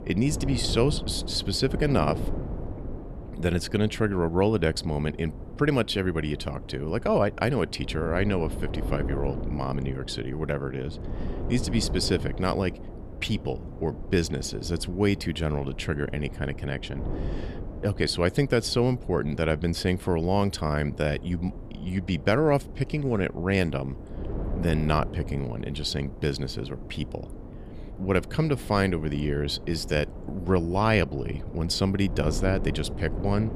It needs to be so s- specific enough that it's going to trigger a Rolodex moment in pretty much everybody you talk to. Like, oh, I, I know a teacher or I know a fifty-five-year-old mom in New York City or whatever it is. It needs to be specific, not like people or businesses. That's way too general to trigger any kind of connection. Okay, so I think that's so important that I've been saying for a long time that you you'd be better off picking one at random. Than not picking one and just saying businesses or people. What I've come to find over the years is that reliably, when somebody does that, they just pick one,